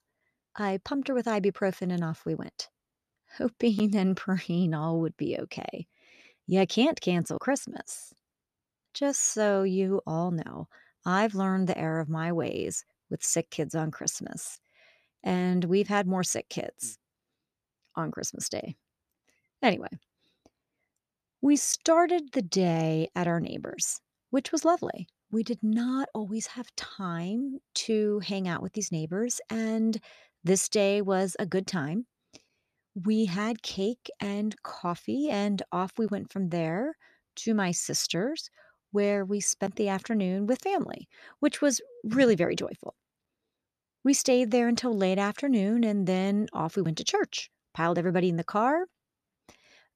I pumped her with ibuprofen and off we went, hoping and praying all would be okay. You can't cancel Christmas just so you all know i've learned the error of my ways with sick kids on christmas and we've had more sick kids on christmas day anyway we started the day at our neighbors which was lovely we did not always have time to hang out with these neighbors and this day was a good time we had cake and coffee and off we went from there to my sisters where we spent the afternoon with family, which was really very joyful. We stayed there until late afternoon and then off we went to church, piled everybody in the car.